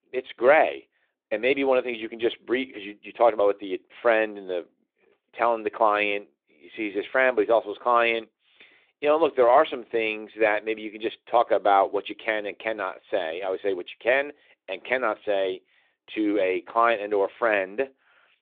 it's gray, and maybe one of the things you can just brief because you, you talked about with the friend and the telling the client. You see, he's his friend, but he's also his client. You know, look, there are some things that maybe you can just talk about what you can and cannot say. I would say what you can and cannot say to a client and or a friend